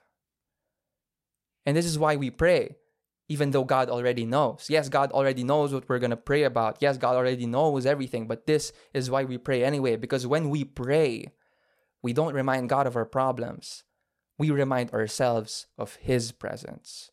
And this is why we pray, even though God already knows. Yes, God already knows what we're going to pray about. Yes, God already knows everything, but this is why we pray anyway, because when we pray, we don't remind God of our problems we remind ourselves of his presence